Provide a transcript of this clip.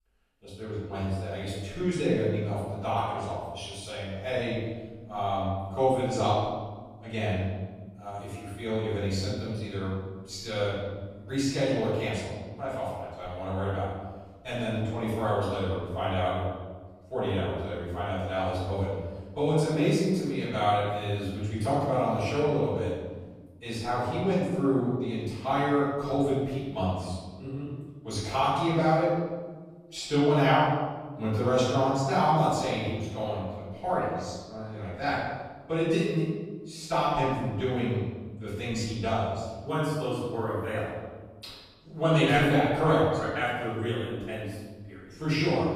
Yesterday was Wednesday. I guess Tuesday, I got an email from the doctor's office just saying, hey, um, COVID is up again. Uh, if you feel you have any symptoms, either uh, reschedule or cancel. I felt fine, so I don't want to worry about it. And then 24 hours later, we find out, or 48 hours later, we find out that Al has COVID. But what's amazing to me about it is, which we talked about on the show a little bit, is how he went through the entire COVID peak months, mm-hmm. was cocky about it. Still went out, went to restaurants. Now I'm not saying he was going to parties or anything like that, but it didn't stop him from doing the things he does once those were available when they after, came back. Correct after the real intense period for sure,